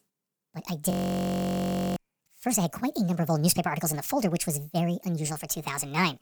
But I did First, I had quite a number of old newspaper articles in the folder, which was very unusual for 2009.